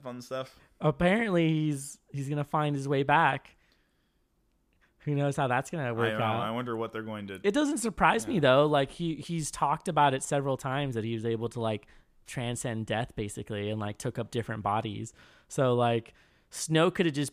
fun stuff. Apparently he's he's gonna find his way back who knows how that's going to work I, out i wonder what they're going to do it doesn't surprise yeah. me though like he, he's talked about it several times that he was able to like transcend death basically and like took up different bodies so like snow could have